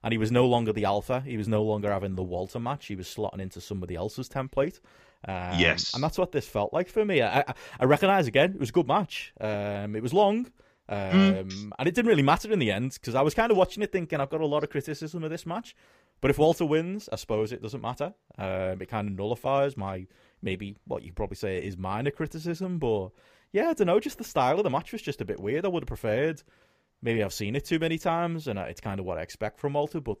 And he was no longer the alpha. He was no longer having the Walter match. He was slotting into somebody else's template. Um, yes, and that's what this felt like for me. I, I, I recognize again. It was a good match. Um, it was long, um, mm. and it didn't really matter in the end because I was kind of watching it thinking I've got a lot of criticism of this match. But if Walter wins, I suppose it doesn't matter. Um, it kind of nullifies my maybe. What well, you probably say it is minor criticism, but yeah, I don't know. Just the style of the match was just a bit weird. I would have preferred. Maybe I've seen it too many times, and it's kind of what I expect from Walter. But